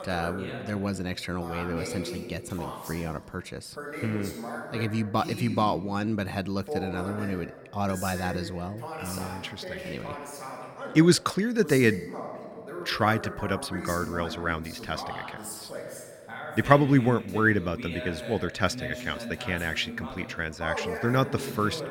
uh there was an external way to essentially get something free on a purchase hmm. like if you bought if you bought one but had looked at another one, it would auto buy that as well. Oh, so, interesting anyway, it was clear that they had tried to put up some guardrails around these testing accounts. They probably weren't worried about them because well, they're testing accounts, they can't actually complete transactions. They're not the first